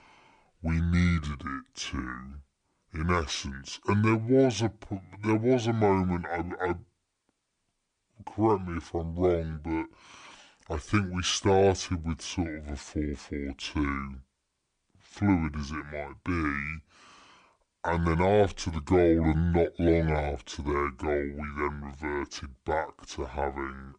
we needed it to in essence and there was a there was a moment i, I correct me if I'm wrong but I think we started with sort of a four four two fluid as it might be and then after the goal and not long after their goal we then reverted back to having